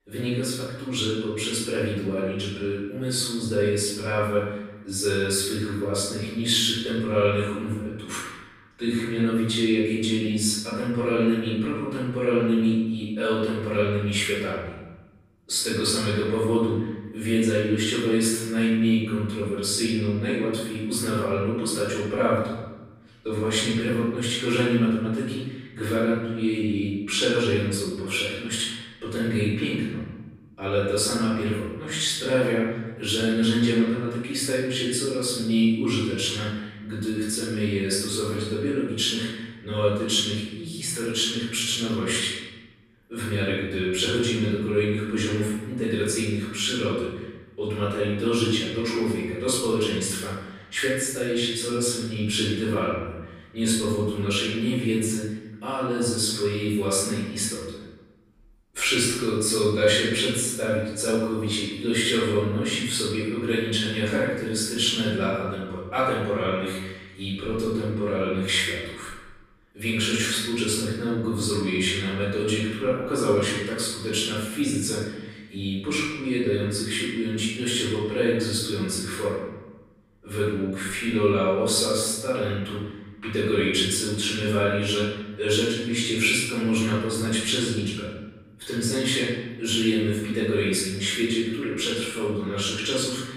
wynika z faktu, że poprzez prawidła liczby umysłu zdaje sprawę ze swych własnych niższych temporalnych umweltów, tych mianowicie jakie dzieli z atemporalnymi, prototemporalnymi i eotemporalnymi światami. Z tego samego powodu wiedza ilościowa jest najmniej kontrowersyjną, najłatwiej uznawalną postacią prawdy. To właśnie pierwotność korzeni matematyki gwarantuje jej przerażającą powszechność, potęgę i piękno, ale ta sama pierwotność sprawia, że narzędzia matematyki stają się coraz mniej użyteczne, gdy chcemy je stosować do biologicznych, noetycznych i historycznych przyczynowości. W miarę gdy przechodzimy do kolejnych poziomów integracyjnych przyrody, od materii do życia, do człowieka, do społeczeństwa, świat staje się coraz mniej przewidywalny, nie z powodu naszej niewiedzy, ale ze swojej własnej istoty. Wszystko, co da się przedstawić całkowicie ilościowo, nosi w sobie ograniczenia charakterystyczne dla atemporalnych i prototemporalnych światów. Większość współczesnych nauk wzoruje się na metodzie, która okazała się tak skuteczna w fizyce i poszukuje dających się ująć ilościowo preegzystujących form. Według Filolaosa, z Tarentu Pitagorejczycy utrzymywali, że rzeczywiście wszystko można poznać przez liczbę. W tym sensie żyjemy w pitagorejskim świecie, który przetrwał do naszych czasów